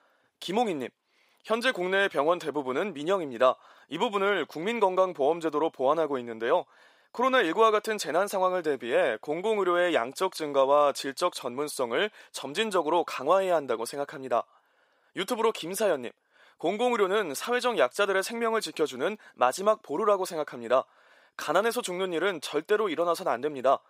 김홍희님. 현재 국내 병원 대부분은 민영입니다. 이 부분을 국민건강보험제도로 보완하고 있는데요. 코로나19와 같은 재난 상황을 대비해 공공의료의 양적 증가와 질적 전문성을 점진적으로 강화해야 한다고 생각합니다. 유튜브로 김사연님. 공공의료는 사회적 약자들의 생명을 지켜주는 마지막 보루라고 생각합니다. 가난해서 죽는 일은 절대로 일어나선 안 됩니다.